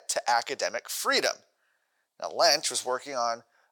to academic freedom. Now Lynch was working on,